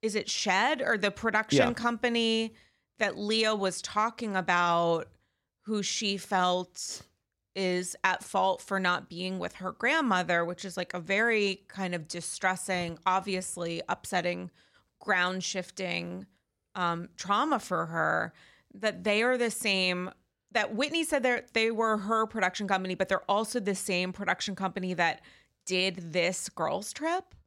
is it Shed or the production yeah. company that Leah was talking about who she felt. Is at fault for not being with her grandmother, which is like a very kind of distressing, obviously upsetting, ground shifting um, trauma for her. That they are the same. That Whitney said they they were her production company, but they're also the same production company that did this girl's trip.